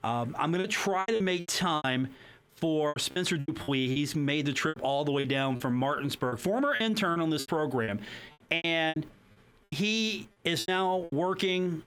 um, i'm going to try to make time for spencer dupuy he's made the trip all the way down from martinsburg former intern on this program and he is now working